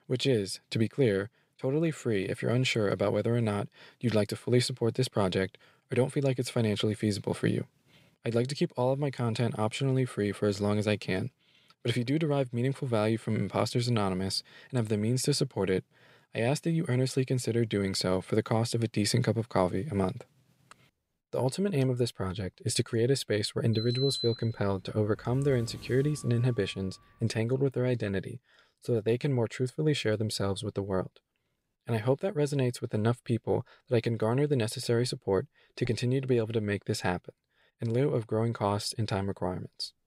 which is, to be clear, totally free if you're unsure about whether or not you'd like to fully support this project or don't feel like it's financially feasible for you i'd like to keep all of my content optionally free for as long as i can but if you do derive meaningful value from imposters anonymous and have the means to support it i ask that you earnestly consider doing so for the cost of a decent cup of coffee a month the ultimate aim of this project is to create a space where individuals feel compelled to overcome their insecurities and inhibitions entangled with their identity so that they can more truthfully share themselves with the world and I hope that resonates with enough people that I can garner the necessary support to continue to be able to make this happen, in lieu of growing costs and time requirements.